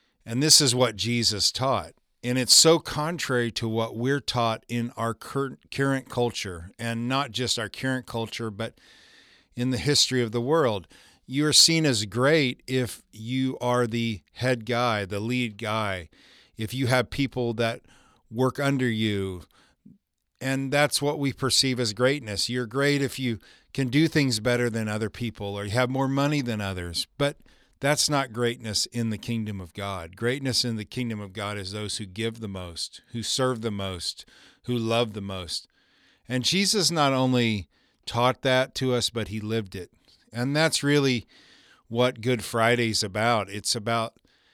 And this is what Jesus taught. And it's so contrary to what we're taught in our current culture, and not just our current culture, but in the history of the world. You are seen as great if you are the head guy, the lead guy, if you have people that work under you and that's what we perceive as greatness you're great if you can do things better than other people or you have more money than others but that's not greatness in the kingdom of god greatness in the kingdom of god is those who give the most who serve the most who love the most and jesus not only taught that to us but he lived it and that's really what good friday's about it's about